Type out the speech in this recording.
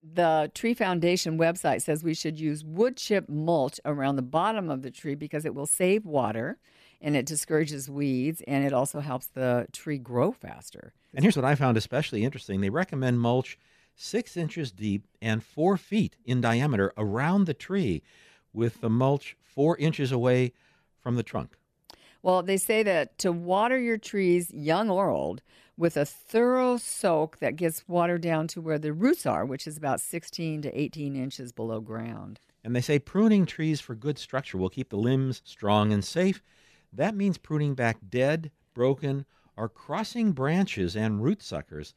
The Tree Foundation website says we should use wood chip mulch around the bottom of the tree because it will save water and it discourages weeds and it also helps the tree grow faster. And here's what I found especially interesting they recommend mulch six inches deep and four feet in diameter around the tree with the mulch. Four inches away from the trunk. Well, they say that to water your trees, young or old, with a thorough soak that gets water down to where the roots are, which is about 16 to 18 inches below ground. And they say pruning trees for good structure will keep the limbs strong and safe. That means pruning back dead, broken, or crossing branches and root suckers